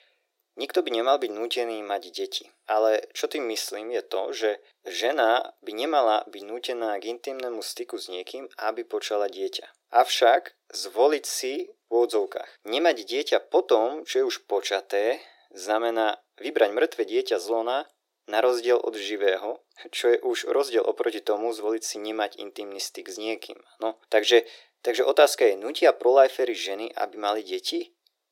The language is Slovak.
Nikto by nemal byť nútený mať deti. Ale čo tým myslím je to, že žena by nemala byť nútená k intimnému styku s niekým, aby počala dieťa. Avšak zvoliť si v odzovkách. Nemať dieťa potom, čo je už počaté, znamená vybrať mŕtve dieťa z lona na rozdiel od živého, čo je už rozdiel oproti tomu zvoliť si nemať intimný styk s niekým. No, takže, takže otázka je, nutia pro ženy, aby mali deti?